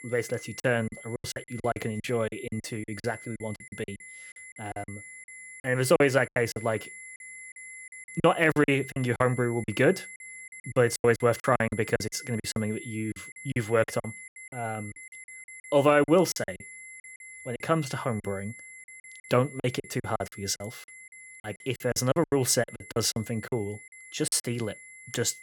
basically lets you turn a rule set you like and enjoy into exactly what we want it to be. Um, and it was always that case of like not everything you homebrew will be good, but it's always worth trying because it's gonna be something that you've you've worked on. Um, although I will say, when it comes to homebrewing, don't make it too hard for yourself. Like, if there's another rule set that does something cool, just steal it. Just